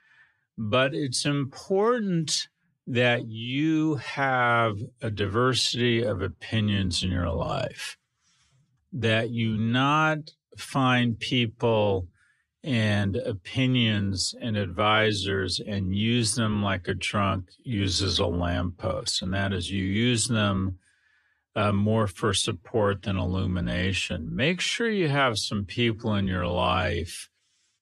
but it's important that you have a diversity of opinions in your life that you not find people and opinions and advisors, and use them like a drunk uses a lamppost. And that is, you use them uh, more for support than illumination. Make sure you have some people in your life